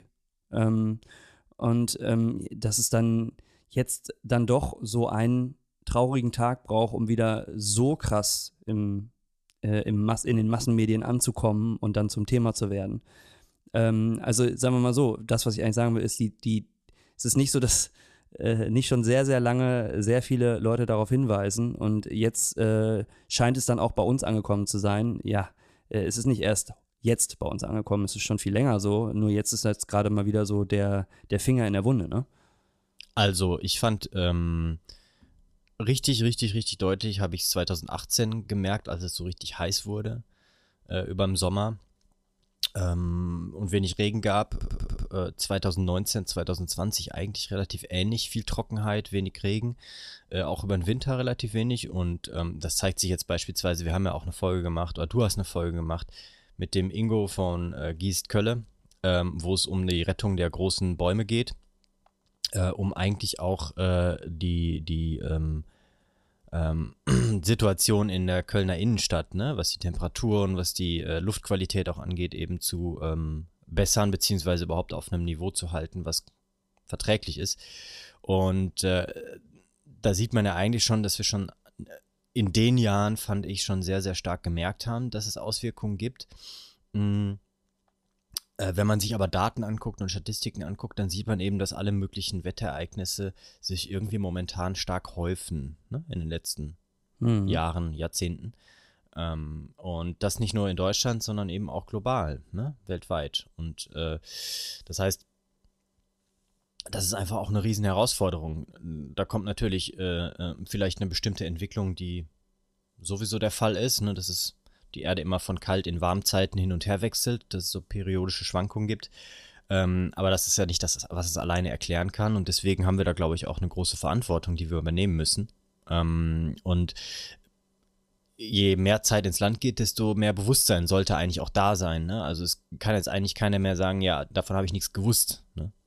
und ähm, dass es dann jetzt dann doch so einen traurigen Tag braucht, um wieder so krass im, äh, im Mas- in den Massenmedien anzukommen und dann zum Thema zu werden. Ähm, also, sagen wir mal so, das, was ich eigentlich sagen will, ist die, die, es ist nicht so, dass nicht schon sehr, sehr lange sehr viele Leute darauf hinweisen. Und jetzt äh, scheint es dann auch bei uns angekommen zu sein. Ja, äh, es ist nicht erst jetzt bei uns angekommen, es ist schon viel länger so. Nur jetzt ist es gerade mal wieder so der, der Finger in der Wunde. Ne? Also, ich fand ähm, richtig, richtig, richtig deutlich, habe ich es 2018 gemerkt, als es so richtig heiß wurde äh, überm Sommer und wenig Regen gab 2019 2020 eigentlich relativ ähnlich viel Trockenheit wenig Regen auch über den Winter relativ wenig und das zeigt sich jetzt beispielsweise wir haben ja auch eine Folge gemacht oder du hast eine Folge gemacht mit dem Ingo von Giest Kölle wo es um die Rettung der großen Bäume geht um eigentlich auch die die situation in der kölner innenstadt ne, was die Temperatur und was die luftqualität auch angeht eben zu ähm, bessern beziehungsweise überhaupt auf einem niveau zu halten was verträglich ist und äh, da sieht man ja eigentlich schon dass wir schon in den jahren fand ich schon sehr sehr stark gemerkt haben dass es auswirkungen gibt mm. Äh, wenn man sich aber daten anguckt und statistiken anguckt, dann sieht man eben, dass alle möglichen wettereignisse sich irgendwie momentan stark häufen ne? in den letzten hm. jahren, jahrzehnten, ähm, und das nicht nur in deutschland, sondern eben auch global, ne? weltweit. und äh, das heißt, das ist einfach auch eine riesenherausforderung. da kommt natürlich äh, äh, vielleicht eine bestimmte entwicklung, die sowieso der fall ist, ne? das ist. Die Erde immer von kalt in Warmzeiten hin und her wechselt, dass es so periodische Schwankungen gibt. Ähm, aber das ist ja nicht das, was es alleine erklären kann. Und deswegen haben wir da, glaube ich, auch eine große Verantwortung, die wir übernehmen müssen. Ähm, und je mehr Zeit ins Land geht, desto mehr Bewusstsein sollte eigentlich auch da sein. Ne? Also es kann jetzt eigentlich keiner mehr sagen, ja, davon habe ich nichts gewusst. Ne?